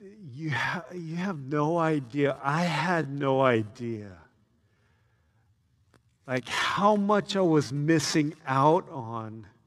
you have no idea. I had no idea. Like how much I was missing out on